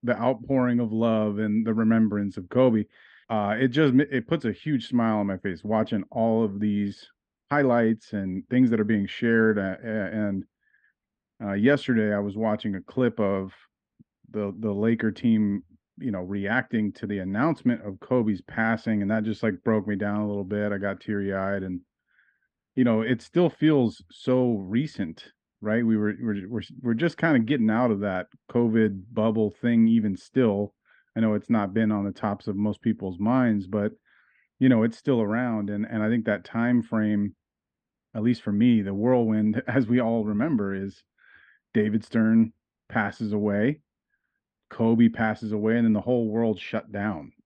the outpouring of love and the remembrance of kobe uh, it just it puts a huge smile on my face watching all of these highlights and things that are being shared uh, and uh, yesterday i was watching a clip of the the laker team you know reacting to the announcement of kobe's passing and that just like broke me down a little bit i got teary-eyed and you know it still feels so recent right we were we're, we're, we're just kind of getting out of that covid bubble thing even still I know it's not been on the tops of most people's minds, but you know it's still around, and and I think that time frame, at least for me, the whirlwind as we all remember is David Stern passes away, Kobe passes away, and then the whole world shut down.